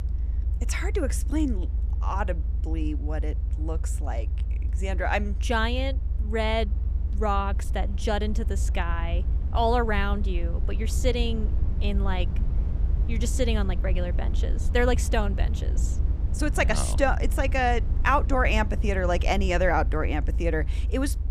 it's hard to explain audibly what it looks like xandra i'm giant red rocks that jut into the sky all around you but you're sitting in like you're just sitting on like regular benches they're like stone benches so it's like wow. a sto- it's like a outdoor amphitheater like any other outdoor amphitheater it was